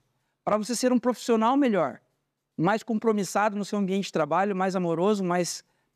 Para você ser um profissional melhor, mais compromissado no seu ambiente de trabalho, mais amoroso, mais